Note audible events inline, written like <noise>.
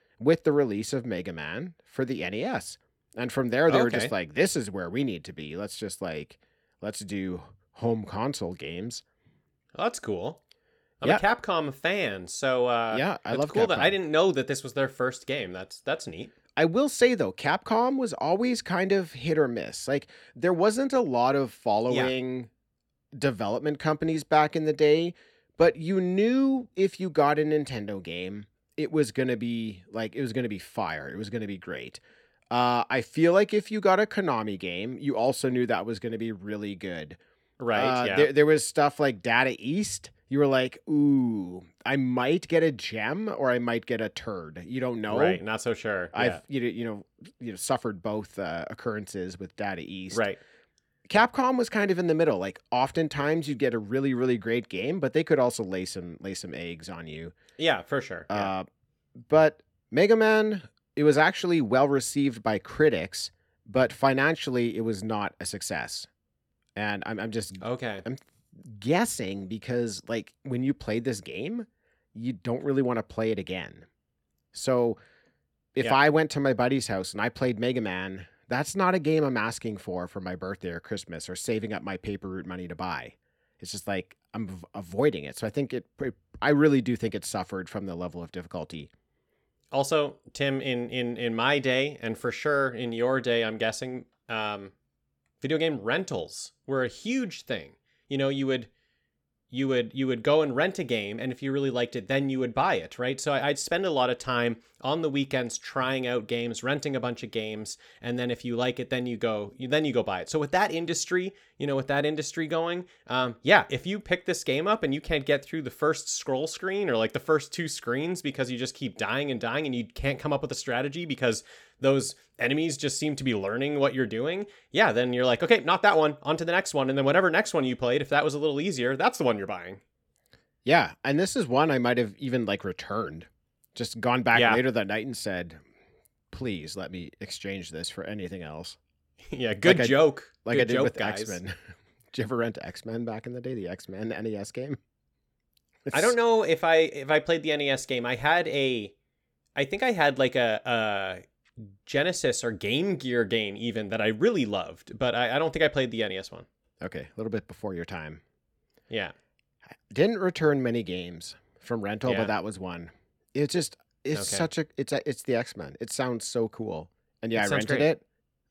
with the release of Mega Man for the NES, and from there they okay. were just like, "This is where we need to be. Let's just like, let's do home console games." Well, that's cool. I'm yeah. a Capcom fan, so uh, yeah, I it's love cool Capcom. That I didn't know that this was their first game. That's that's neat. I will say though, Capcom was always kind of hit or miss. Like there wasn't a lot of following yeah. development companies back in the day. But you knew if you got a Nintendo game, it was gonna be like it was gonna be fire. It was gonna be great. Uh, I feel like if you got a Konami game, you also knew that was gonna be really good, right? Uh, yeah. There, there was stuff like Data East. You were like, "Ooh, I might get a gem or I might get a turd. You don't know, right? Not so sure. I've yeah. you know you know suffered both uh, occurrences with Data East, right? Capcom was kind of in the middle. Like, oftentimes you'd get a really, really great game, but they could also lay some lay some eggs on you. Yeah, for sure. Yeah. Uh, but Mega Man, it was actually well received by critics, but financially it was not a success. And I'm, I'm just okay. I'm guessing because, like, when you played this game, you don't really want to play it again. So, if yeah. I went to my buddy's house and I played Mega Man that's not a game i'm asking for for my birthday or christmas or saving up my paper route money to buy it's just like i'm avoiding it so i think it i really do think it suffered from the level of difficulty also tim in in in my day and for sure in your day i'm guessing um, video game rentals were a huge thing you know you would you would you would go and rent a game and if you really liked it then you would buy it right so i'd spend a lot of time on the weekends trying out games renting a bunch of games and then if you like it then you go you, then you go buy it so with that industry you know with that industry going um, yeah if you pick this game up and you can't get through the first scroll screen or like the first two screens because you just keep dying and dying and you can't come up with a strategy because those enemies just seem to be learning what you're doing. Yeah, then you're like, okay, not that one, on to the next one, and then whatever next one you played, if that was a little easier, that's the one you're buying. Yeah, and this is one I might have even like returned. Just gone back yeah. later that night and said, "Please, let me exchange this for anything else." Yeah, good like joke. I, like good I did joke, with guys. X-Men. <laughs> did you ever rent X-Men back in the day, the X-Men NES game? It's... I don't know if I if I played the NES game. I had a I think I had like a uh Genesis or Game Gear game, even that I really loved, but I, I don't think I played the NES one. Okay, a little bit before your time. Yeah, I didn't return many games from rental, yeah. but that was one. It just, it's just—it's okay. such a—it's—it's a, it's the X Men. It sounds so cool, and yeah, it I rented great. it.